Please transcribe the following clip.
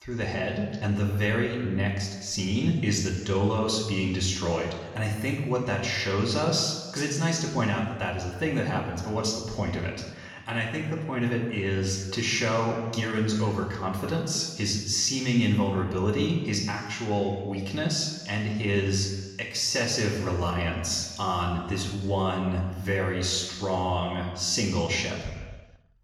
through the head, and the very next scene is the Dolos being destroyed. And I think what that shows us. Because it's nice to point out that that is a thing that happens, but what's the point of it? And I think the point of it is to show Girin's overconfidence, his seeming invulnerability, his actual weakness, and his excessive reliance on this one very strong single ship.